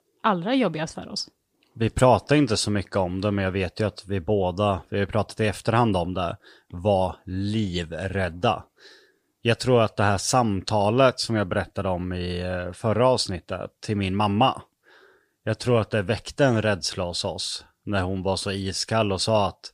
allra jobbigast för oss. Vi pratade inte så mycket om det, men jag vet ju att vi båda, vi har pratat i efterhand om det, var livrädda. Jag tror att det här samtalet som jag berättade om i förra avsnittet till min mamma. Jag tror att det väckte en rädsla hos oss när hon var så iskall och sa att